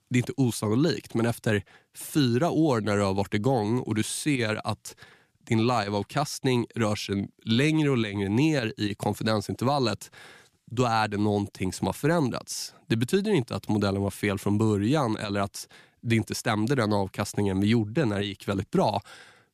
det är inte osannolikt, men efter fyra år när du har varit igång och du ser att din live-avkastning rör sig längre och längre ner i konfidensintervallet då är det någonting som har förändrats. Det betyder inte att modellen var fel från början eller att det inte stämde den avkastningen vi gjorde när det gick väldigt bra.